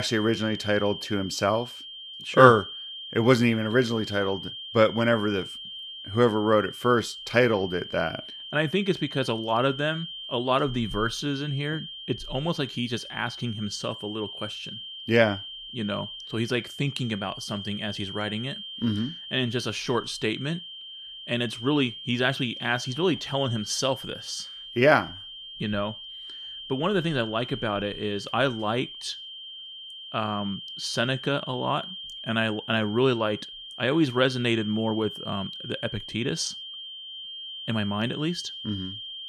originally titled to himself. Sure, or it wasn't even originally titled, but whenever the whoever wrote it first titled it that. And I think it's because a lot of them, a lot of the verses in here, it's almost like he's just asking himself a little question. Yeah. You know, so he's like thinking about something as he's writing it mm-hmm. and in just a short statement. And it's really, he's actually asked, he's really telling himself this. Yeah. You know, but one of the things I like about it is I liked um, Seneca a lot. And I, and I really liked, I always resonated more with um, the Epictetus in my mind, at least.